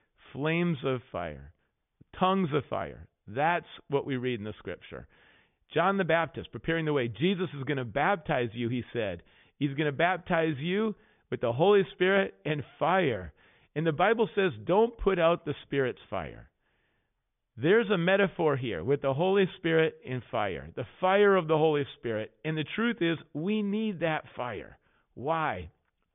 flames of fire, tongues of fire. That's what we read in the scripture. John the Baptist preparing the way. Jesus is going to baptize you, he said. He's going to baptize you with the Holy Spirit and fire. And the Bible says, don't put out the Spirit's fire. There's a metaphor here with the Holy Spirit in fire. The fire of the Holy Spirit, and the truth is we need that fire. Why?